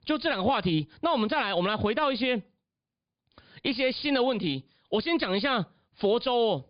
就这两个话题。那我们再来，我们来回到一些。一些新的问题，我先讲一下佛州、哦